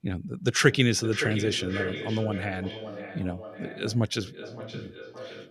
know the, the trickiness of the transition that on, on the one hand you know as much as you know,